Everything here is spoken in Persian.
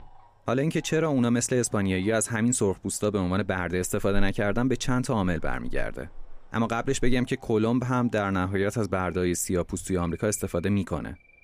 حالا اینکه چرا اونا مثل اسپانیایی از همین سرخپوستا به عنوان برده استفاده نکردن به چند تا عامل برمیگرده اما قبلش بگم که کلمب هم در نهایت از بردهای سیاپوست توی آمریکا استفاده میکنه